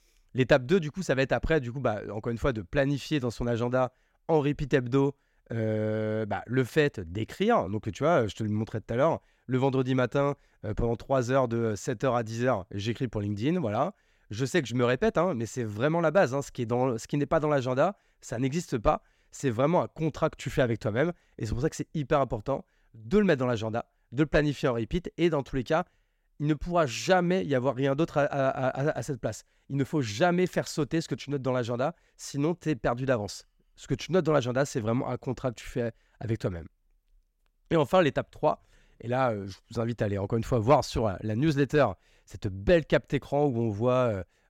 l'étape 2 du coup ça va être après du coup bah encore une fois de planifier dans son agenda henri hebdo euh, bah, le fait d'écrire, donc tu vois, je te le montrais tout à l'heure. Le vendredi matin, euh, pendant 3h, de 7h à 10h, j'écris pour LinkedIn. Voilà, je sais que je me répète, hein, mais c'est vraiment la base. Hein. Ce, qui est dans, ce qui n'est pas dans l'agenda, ça n'existe pas. C'est vraiment un contrat que tu fais avec toi-même, et c'est pour ça que c'est hyper important de le mettre dans l'agenda, de le planifier en repeat. Et dans tous les cas, il ne pourra jamais y avoir rien d'autre à, à, à, à cette place. Il ne faut jamais faire sauter ce que tu notes dans l'agenda, sinon tu es perdu d'avance. Ce que tu notes dans l'agenda, c'est vraiment un contrat que tu fais avec toi-même. Et enfin, l'étape 3. Et là, je vous invite à aller encore une fois voir sur la newsletter cette belle capte écran où on voit euh,